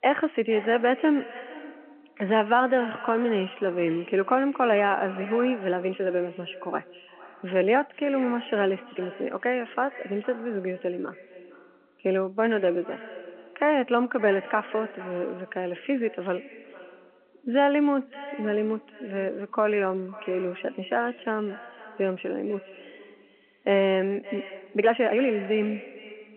איך עשיתי את זה? בעצם זה עבר דרך כל מיני שלבים, כאילו קודם כל היה הזיהוי ולהבין שזה באמת מה שקורה. ולהיות כאילו ממש ריאליסטית עם עצמי, אוקיי יפת, את נמצאת בזוגיות אלימה. כאילו בואי נודה בזה. אוקיי את לא מקבלת כאפות ו- וכאלה פיזית אבל זה אלימות, זה אלימות ו- וכל יום כאילו שאת נשארת שם זה יום של אלימות. אה, בגלל שהיו לי ילדים